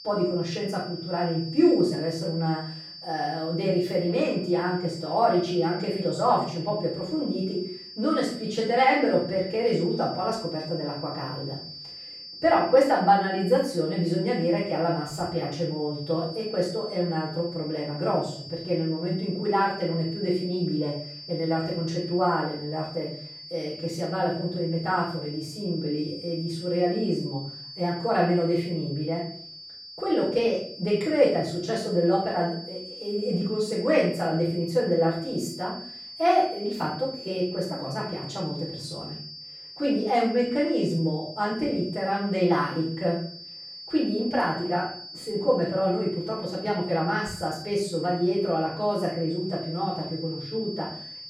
po' di conoscenza culturale in più, se avessero una... Uh, dei riferimenti anche storici anche filosofici un po' più approfonditi non espliciterebbero perché risulta un po' la scoperta dell'acqua calda però questa banalizzazione bisogna dire che alla massa piace molto e questo è un altro problema grosso perché nel momento in cui l'arte non è più definibile e nell'arte concettuale nell'arte eh, che si avvale appunto di metafore di simboli e di surrealismo è ancora meno definibile quello che decreta il successo dell'opera e di conseguenza la definizione dell'artista è il fatto che questa cosa piaccia a molte persone. Quindi è un meccanismo ante dei like. Quindi in pratica, siccome però noi purtroppo sappiamo che la massa spesso va dietro alla cosa che risulta più nota, più conosciuta.